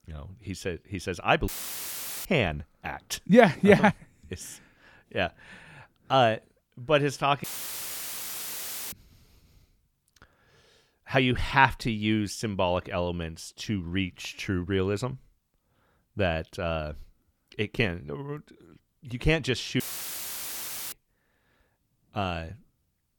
uh, know, he said he says I believe can act. Yeah, uh-huh. yeah, yeah. Uh, but he's talking how you have to use symbolic elements to reach true realism that uh, it can you can't just shoot